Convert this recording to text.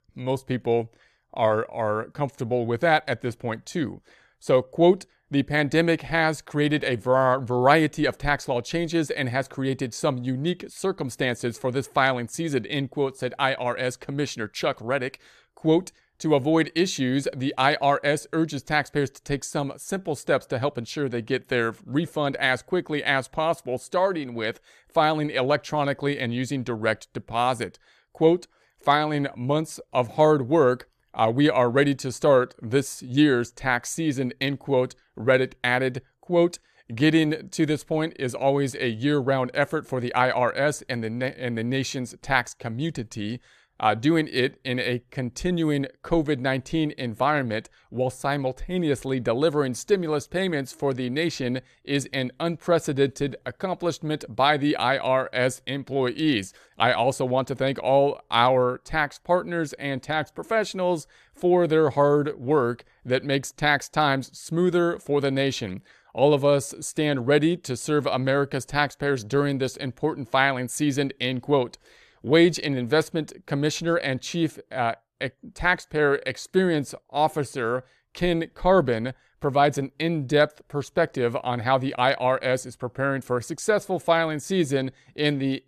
most people are are comfortable with that at this point too. So quote the pandemic has created a var- variety of tax law changes and has created some unique circumstances for this filing season. End quote. Said IRS Commissioner Chuck Reddick. Quote. To avoid issues, the IRS urges taxpayers to take some simple steps to help ensure they get their refund as quickly as possible, starting with filing electronically and using direct deposit. Quote, filing months of hard work, uh, we are ready to start this year's tax season, end quote. Reddit added, quote, getting to this point is always a year round effort for the IRS and the, and the nation's tax community. Uh, doing it in a continuing covid-19 environment while simultaneously delivering stimulus payments for the nation is an unprecedented accomplishment by the irs employees i also want to thank all our tax partners and tax professionals for their hard work that makes tax times smoother for the nation all of us stand ready to serve america's taxpayers during this important filing season end quote Wage and Investment Commissioner and Chief uh, e- Taxpayer Experience Officer Ken Carbon provides an in depth perspective on how the IRS is preparing for a successful filing season in the